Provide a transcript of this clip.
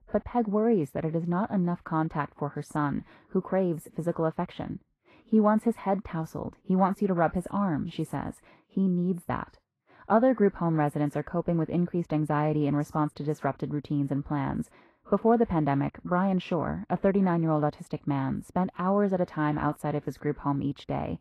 but Peg worries that it is not enough contact for her son, who craves physical affection. He wants his head tousled. He wants you to rub his arm, she says. He needs that other group home residents are coping with increased anxiety in response to disrupted routines and plans before the pandemic brian shore a 39-year-old autistic man spent hours at a time outside of his group home each day